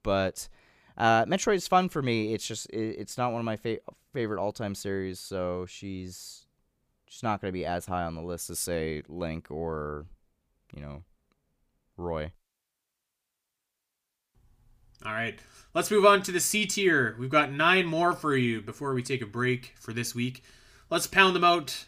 But uh, Metroid is fun for me. It's just it, it's not one of my fa- favorite all time series, so she's just not going to be as high on the list as say Link or you know Roy. All right, let's move on to the C tier. We've got nine more for you before we take a break for this week. Let's pound them out.